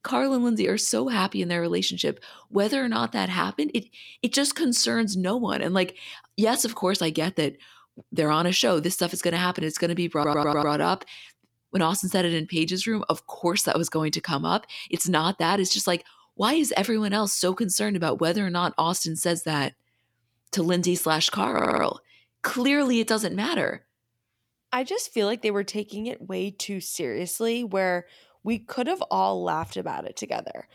Carl and Lindsay are so happy in their relationship. Whether or not that happened, it it just concerns no one. And like, yes, of course, I get that they're on a show. This stuff is gonna happen. It's gonna be brought up. When Austin said it in Paige's room, of course that was going to come up. It's not that. It's just like, why is everyone else so concerned about whether or not Austin says that to Lindsay slash Carl? Clearly it doesn't matter. I just feel like they were taking it way too seriously, where we could have all laughed about it together